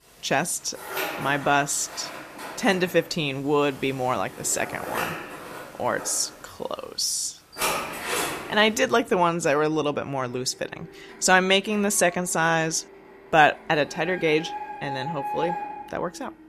chest, my bust, 10 to 15 would be more like the second one, or it's close. And I did like the ones that were a little bit more loose fitting. So I'm making the second size, but at a tighter gauge, and then hopefully that works out.